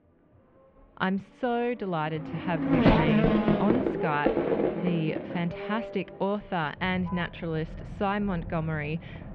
I'm so delighted to have with me on Skype the fantastic author and naturalist, Cy Montgomery,